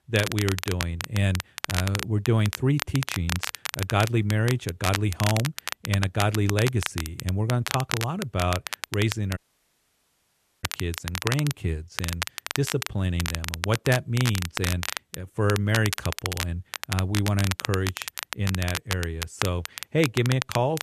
that we are doing, and uh, we're doing three teachings, a godly marriage, a godly home, and a godly legacy. And we're going to talk a lot about raising our kids and grandkids and disciplining them and what that means and for a married couple and uh, we want to encourage in that area so hey give me a call